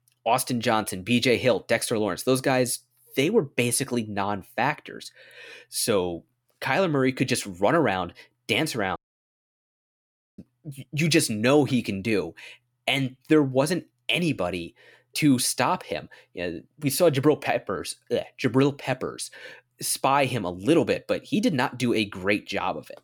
Austin Johnson, B.J. Hill, Dexter Lawrence, those guys—they were basically non-factors. So Kyler Murray could just run around, dance around, he's—you just know he can do—and there wasn't anybody to stop him. You know, we saw Jabril Peppers, ugh, Jabril Peppers, spy him a little bit, but he did not do a great job of it